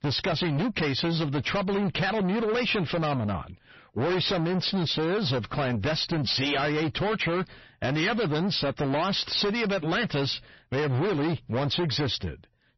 discussing new cases of the troubling cattle mutilation phenomenon, worrisome instances of clandestine CIA torture, and the evidence that the lost city of Atlantis may have really once existed.